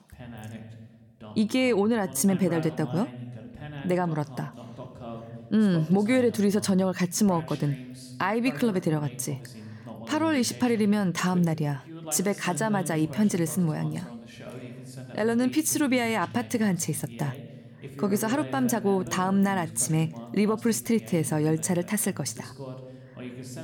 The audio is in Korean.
이게 오늘 아침에 배달됐다고요? 내가 물었다. 응. 음, 목요일에 둘이서 저녁을 같이 먹었거든. 아이비 클럽에 데려갔지. 8월 28일이면 다음날이야. 집에 가자마자 이 편지를 쓴 모양이야. 앨런은 피츠루비아의 아파트가 한채 있었다. 거기서 하룻밤 자고 다음날 아침에 리버풀 스트리트에서 열차를 탔을 것이다.